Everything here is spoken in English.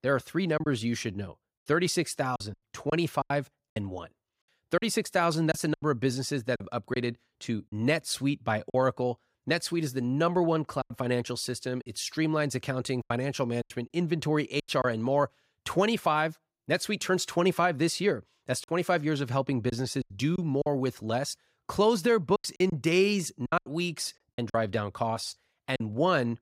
there are three numbers you should know 36,000, 25, and one. 36,000 that's the number of businesses that have upgraded to NetSuite by Oracle. NetSuite is the number one cloud financial system. It streamlines accounting, financial management, inventory, HR and more. 25. NetSuite turns 25 this year. That's 25 years of helping businesses do more with less, close their books in days, not weeks, and drive down costs. And one,